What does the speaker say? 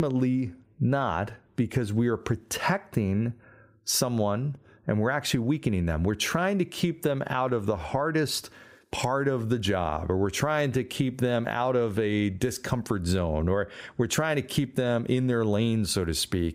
not because we are protecting someone and we're actually weakening them we're trying to keep them out of the hardest part of the job or we're trying to keep them out of a discomfort zone or we're trying to keep them in their lane so to